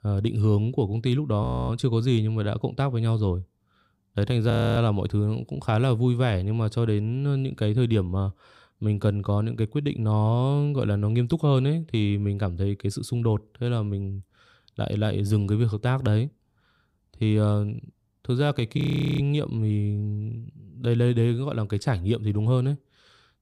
định hướng của công ty lúc đó chưa có gì nhưng mà đã cộng tác với nhau rồi đấy thành ra là mọi thứ nó cũng khá là vui vẻ nhưng mà cho đến những cái thời điểm mà mình cần có những cái quyết định nó gọi là nó nghiêm túc hơn ấy thì mình cảm thấy cái sự xung đột thế là mình lại lại dừng cái việc hợp tác đấy thì uh, thực ra cái kinh nghiệm thì đây đây đấy gọi là cái trải nghiệm thì đúng hơn đấy